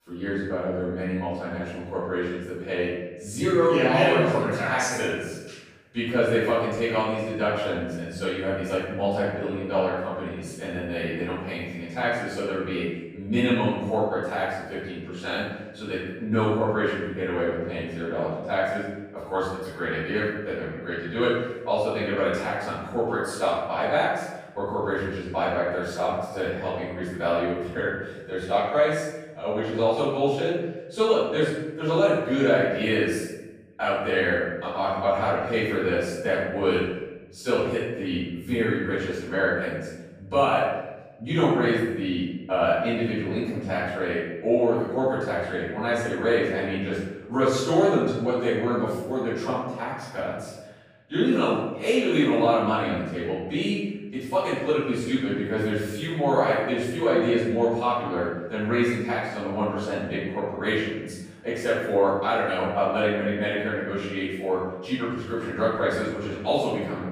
for years about how there are many multinational corporations that pay zero dollars yeah, in corporate taxes. Tax, yeah. Because they fucking take all these deductions. And so you have these like multi billion dollar companies and then they, they don't pay anything in taxes. So there would be a minimum corporate tax of 15% so that no corporation could get away with paying zero dollars in taxes. Of course, it's a great idea. That would be great to do it. Also, thinking about a tax on corporate stock buybacks where corporations just buy back their stocks to help increase the value of their their stock price, uh, which is also bullshit. So, look, there's there's a lot of good ideas. Out there about how to pay for this that would still hit the very richest Americans, but you don't raise the uh, individual income tax rate or the corporate tax rate. When I say raise, I mean just restore them to what they were before the Trump tax cuts. You're leaving a. a you're leaving a lot of money on the table. B. It's fucking politically stupid because there's few more there's few ideas more popular than raising taxes on the one percent in big corporations, except for I don't know, uh, letting Medicare negotiate for cheaper prescription drug prices, which is also becoming a